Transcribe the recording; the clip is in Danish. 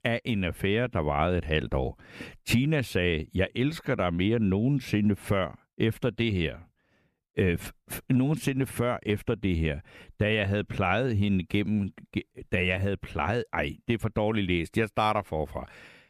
af en affære der vejede et halvt år. Tina sagde, jeg elsker dig mere end nogensinde før efter det her øh, nogensinde før efter det her, da jeg havde plejet hende gennem... Da jeg havde plejet... Ej, det er for dårligt læst. Jeg starter forfra.